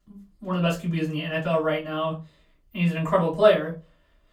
one of the best QBs in the NFL right now. And he's an incredible player.